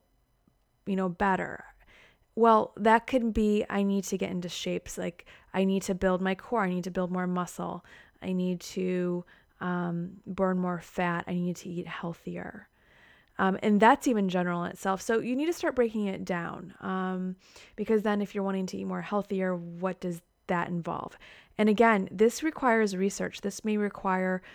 you know, better. Well, that could be I need to get into shapes. Like I need to build my core. I need to build more muscle. I need to um, burn more fat. I need to eat healthier. Um, and that's even general in itself. So you need to start breaking it down, um, because then if you're wanting to eat more healthier, what does that involve? And again, this requires research. This may require